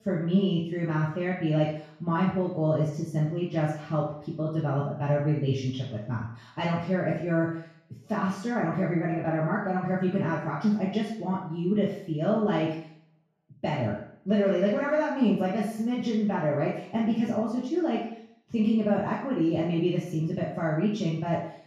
for me through math therapy, like my whole goal is to simply just help people develop a better relationship with math. I don't care if you're faster. I don't care if you're getting a better mark. I don't care if you can add fractions. I just want you to feel like better, literally, like whatever that means, like a smidgen better. Right. And because also, too, like, thinking about equity and maybe this seems a bit far reaching but